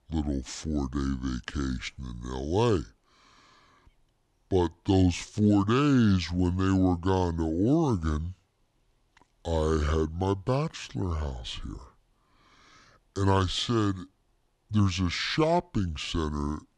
little four day vacation in LA. But those four days when they were gone to Oregon, I had my bachelor house here. And I said there's a shopping center,